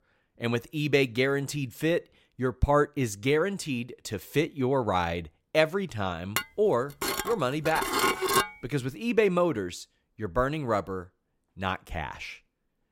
And with eBay Guaranteed Fit, your part is guaranteed to fit your ride every time or your money back. Because with eBay Motors, you're burning rubber, not cash.